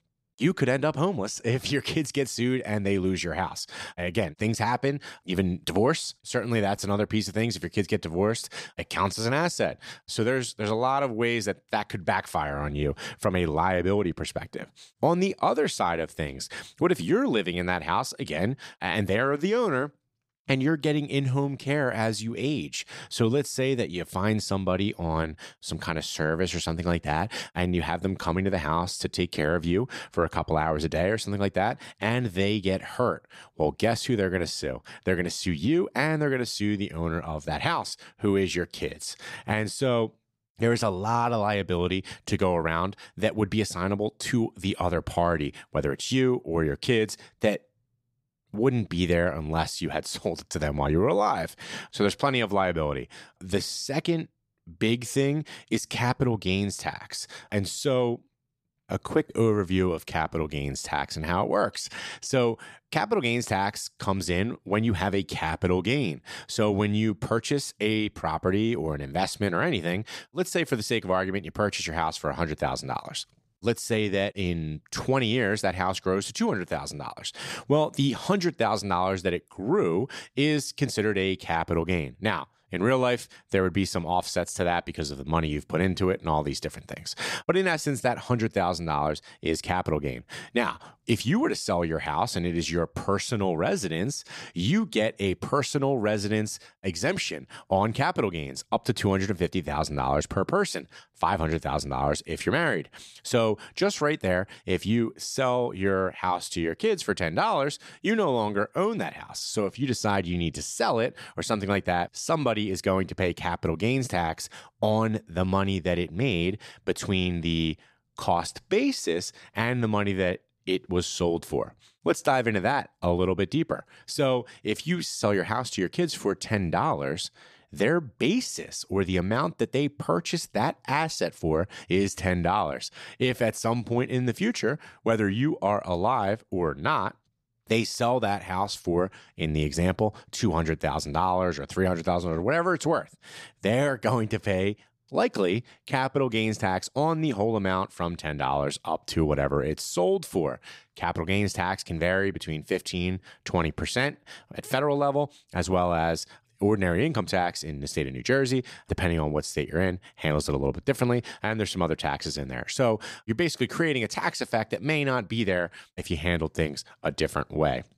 you could end up homeless if your kids get sued and they lose your house. And again, things happen, even divorce. Certainly, that's another piece of things. If your kids get divorced, it counts as an asset. So, there's, there's a lot of ways that that could backfire on you from a liability perspective. On the other side of things, what if you're living in that house again and they're the owner? and you're getting in home care as you age. So let's say that you find somebody on some kind of service or something like that and you have them coming to the house to take care of you for a couple hours a day or something like that and they get hurt. Well, guess who they're going to sue? They're going to sue you and they're going to sue the owner of that house, who is your kids. And so there's a lot of liability to go around that would be assignable to the other party, whether it's you or your kids that wouldn't be there unless you had sold it to them while you were alive. So there's plenty of liability. The second big thing is capital gains tax. And so a quick overview of capital gains tax and how it works. So capital gains tax comes in when you have a capital gain. So when you purchase a property or an investment or anything, let's say for the sake of argument, you purchase your house for $100,000. Let's say that in 20 years, that house grows to $200,000. Well, the $100,000 that it grew is considered a capital gain. Now, in real life, there would be some offsets to that because of the money you've put into it and all these different things. But in essence, that $100,000 is capital gain. Now, if you were to sell your house and it is your personal residence, you get a personal residence exemption on capital gains up to $250,000 per person, $500,000 if you're married. So just right there, if you sell your house to your kids for $10, you no longer own that house. So if you decide you need to sell it or something like that, somebody is going to pay capital gains tax on the money that it made between the cost basis and the money that it was sold for. Let's dive into that a little bit deeper. So, if you sell your house to your kids for $10, their basis or the amount that they purchased that asset for is $10. If at some point in the future, whether you are alive or not, they sell that house for, in the example, $200,000 or $300,000 or whatever it's worth. They're going to pay likely capital gains tax on the whole amount from $10 up to whatever it's sold for. Capital gains tax can vary between 15, 20% at federal level, as well as. Ordinary income tax in the state of New Jersey, depending on what state you're in, handles it a little bit differently. And there's some other taxes in there. So you're basically creating a tax effect that may not be there if you handled things a different way.